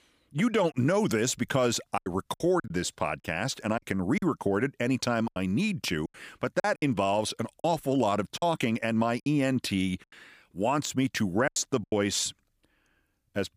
You don't know this because I record this podcast and I can re record it anytime I need to, but that involves an awful lot of talking. And my ENT wants me to rest the voice as